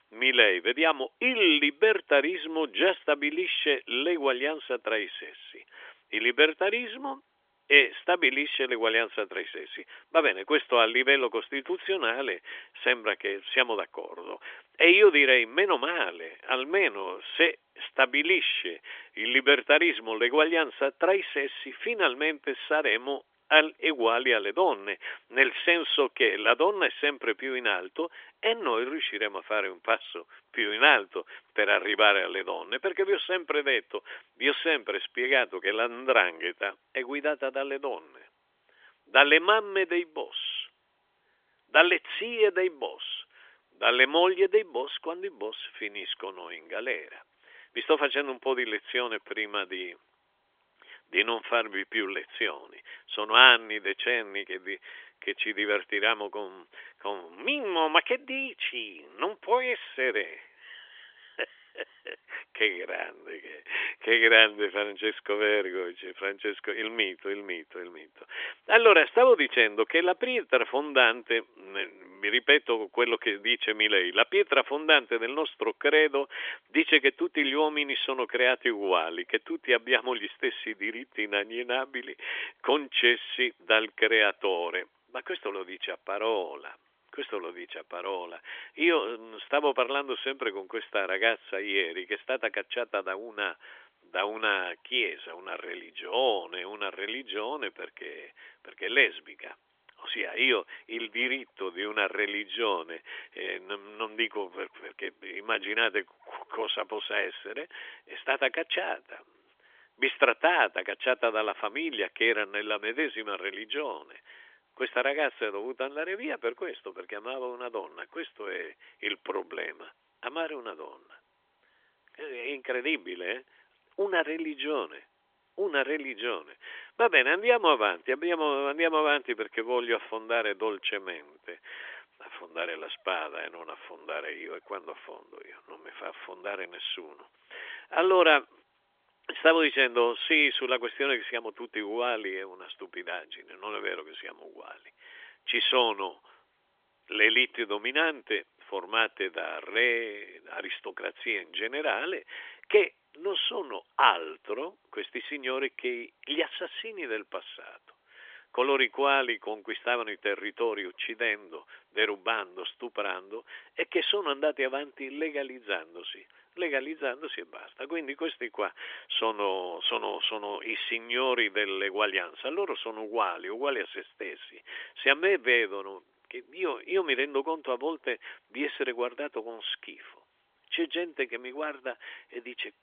milei vediamo il libertarismo già stabilisce l'eguaglianza tra i sessi il libertarismo e stabilisce l'eguaglianza tra i sessi. Va bene, questo a livello costituzionale sembra che siamo d'accordo. E io direi meno male, almeno se stabilisce il libertarismo l'eguaglianza tra i sessi, finalmente saremo uguali alle donne, nel senso che la donna è sempre più in alto e noi riusciremo a fare un passo più in alto per arrivare alle donne, perché vi ho sempre detto, vi ho sempre spiegato che l'andrangheta è guidata dalle donne, dalle mamme dei boss, dalle zie dei boss, dalle mogli dei boss quando i boss finiscono in galera. Vi sto facendo un po' di lezione prima di di non farvi più lezioni. Sono anni, decenni che, di, che ci divertiriamo con. con. Mimmo. Ma che dici? Non può essere. Che grande, che, che grande Francesco Vergo, Francesco, il mito, il mito, il mito. Allora, stavo dicendo che la pietra fondante, mi ripeto quello che dice Milei: la pietra fondante del nostro credo, dice che tutti gli uomini sono creati uguali, che tutti abbiamo gli stessi diritti inalienabili concessi dal Creatore. Ma questo lo dice a parola. Questo lo dice a parola. Io stavo parlando sempre con questa ragazza ieri che è stata cacciata da una, da una chiesa, una religione, una religione perché, perché è lesbica. Ossia, io il diritto di una religione, eh, n- non dico per, perché immaginate c- cosa possa essere, è stata cacciata, mistrattata, cacciata dalla famiglia che era nella medesima religione. Questa ragazza è dovuta andare via per questo, perché amava una donna. Questo è il problema, amare una donna. È incredibile, eh? Una religione, una religione. Va bene, andiamo avanti, abbiamo, andiamo avanti perché voglio affondare dolcemente. Affondare la spada e non affondare io. E quando affondo io? Non mi fa affondare nessuno. Allora, Stavo dicendo: sì, sulla questione che siamo tutti uguali è una stupidaggine, non è vero che siamo uguali. Ci sono le elite dominanti formate da re, da aristocrazia in generale, che non sono altro questi signori che gli assassini del passato, coloro i quali conquistavano i territori uccidendo, derubando, stuprando e che sono andati avanti legalizzandosi legalizzandosi e basta. Quindi questi qua sono, sono, sono i signori dell'eguaglianza. Loro sono uguali, uguali a se stessi. Se a me vedono, che io, io mi rendo conto a volte di essere guardato con schifo. C'è gente che mi guarda e dice